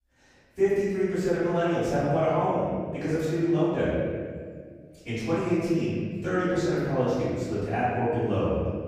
53% of millennials haven't bought a home because of student loan debt. In 2018, 30% of college students lived at or below